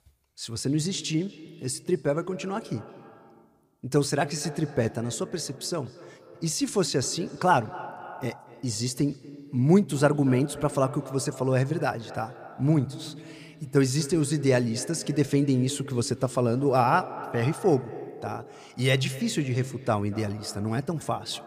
se você não existir, esse tripé vai continuar aqui. Então, será que se tripeta na sua percepção? E se fosse assim, claro, é, existem muitos argumentos para falar que o que você falou é verdade, tá? Muitos. Então, existem os idealistas que defendem isso que você tá falando a ferro e fogo, tá? E é difícil de refutar um idealista, não é tão fácil.